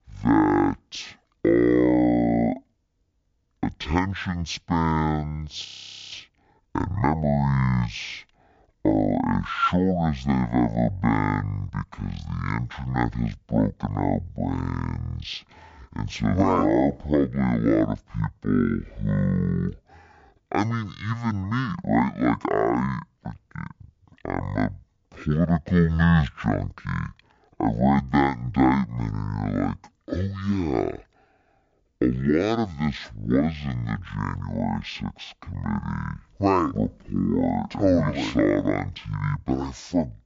that our attention spans and memories are as short as they've ever been because the internet has broken our brains, and so there right. are probably a lot of people who, I mean, even me, right? Like I, I'm a political news junkie. I read that indictment, and you're like, oh yeah. A lot of this was in the January sixth committee right. report, totally. and we saw it on TV. But I